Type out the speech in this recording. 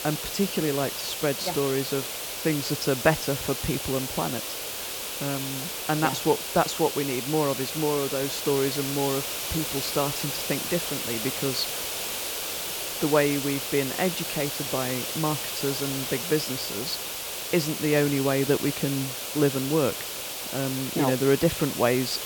and particularly like to spread yeah. stories of things that are better for people and planet. Um, and that's, yeah. what, that's what we need more of is more of those stories and more of people starting to think differently because the way we've been educated by marketers and big businesses isn't the only way that we can live and work. Um, no. you know, there are different ways